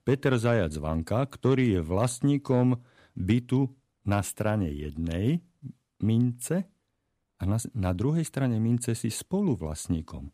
Peter Vanka, ktorý je vlastníkom bytu na strane jednej mince a na druhej strane mince si spoluvlastníkom.